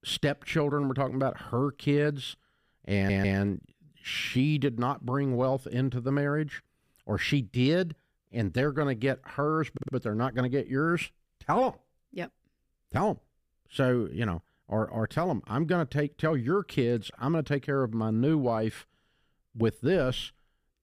stepchildren, we're talking about her kids and she did not bring wealth into the marriage or she did and they're going to get hers but they're not going to get yours, tell them. Yep. Tell them. So, you know, or, or, tell them I'm going to take tell your kids I'm going to take care of my new wife with this,